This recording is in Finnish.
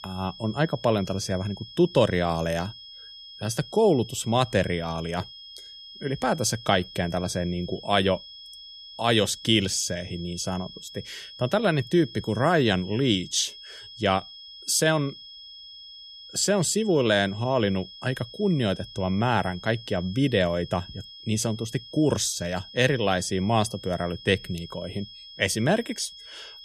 on aika paljon tällaisia vähän niin kuin tutoriaaleja, tällaista koulutusmateriaalia, ylipäätänsä kaikkeen tällaiseen niin kuin Ajo, ajoskilseihin niin sanotusti. Tämä on tällainen tyyppi kuin Ryan Leach, ja se on se on sivuilleen haalinut aika kunnioitettua määrän kaikkia videoita ja niin sanotusti kursseja erilaisiin maastopyöräilytekniikoihin. Esimerkiksi